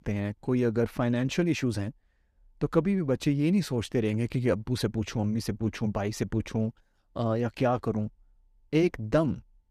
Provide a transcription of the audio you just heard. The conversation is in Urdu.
ہیں کوئی اگر فائنینشیل ایشوز ہیں تو کبھی بھی بچے یہ نہیں سوچتے رہیں گے کہ اببو ابو سے پوچھوں امی سے پوچھوں بھائی سے پوچھوں یا کیا کروں ایک دم